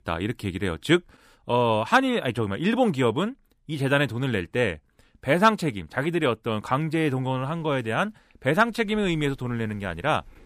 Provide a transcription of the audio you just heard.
이렇게 얘기를 해요. 즉, 어, 한일, 아니, 저기, 말, 일본 기업은 이 재단에 돈을 낼때 배상 책임, 자기들이 어떤 강제 동건을 한 거에 대한 배상 책임의 의미에서 돈을 내는 게 아니라